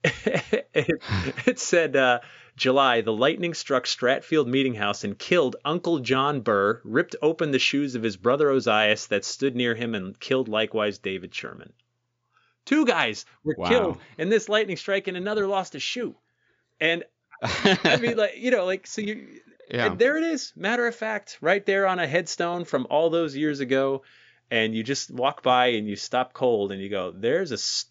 it, it said, uh, "July, the lightning struck Stratfield Meeting House and killed Uncle John Burr, ripped open the shoes of his brother Osias that stood near him, and killed likewise David Sherman. Two guys were wow. killed in this lightning strike, and another lost a shoe." And I mean like you know, like so you yeah. and there it is, matter of fact, right there on a headstone from all those years ago, and you just walk by and you stop cold and you go, There's a